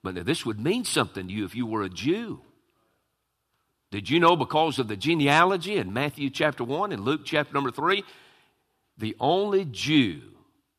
but now this would mean something to you if you were a Jew. Did you know because of the genealogy in Matthew chapter one and Luke chapter number three, the only Jew,